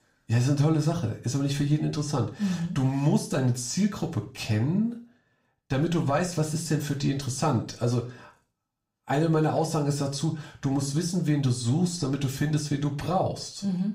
Ja, das ist eine tolle Sache, ist aber nicht für jeden interessant. Mhm. Du musst deine Zielgruppe kennen, damit du weißt, was ist denn für dich interessant. Also eine meiner Aussagen ist dazu, du musst wissen, wen du suchst, damit du findest, wen du brauchst. Mhm.